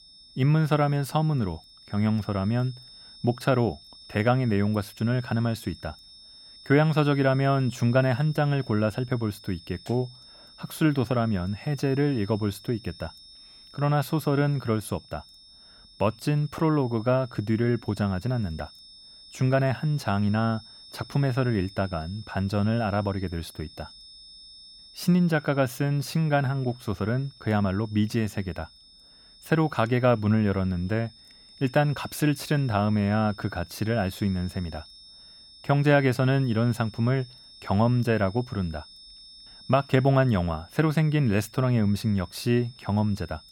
인문서라면 서문으로, 경영서라면 목차로, 대강의 내용과 수준을 가늠할 수 있다. 교양서적이라면 중간에 한 장을 골라 살펴볼 수도 있겠고, 학술도서라면 해제를 읽어볼 수도 있겠다. 그러나 소설은 그럴 수 없다. 멋진 프롤로그가 그 뒤를 보장하진 않는다. 중간에 한 장이나, 작품에서를 읽다간 반전을 알아버리게 될 수도 있다. 신인 작가가 쓴 신간 한국 소설은 그야말로 미지의 세계다. 새로 가게가 문을 열었는데 일단 값을 치른 다음에야 그 가치를 알수 있는 셈이다. 경제학에서는 이런 상품을 경험제라고 부른다. 막 개봉한 영화 새로 생긴 레스토랑의 음식 역시 경험제다.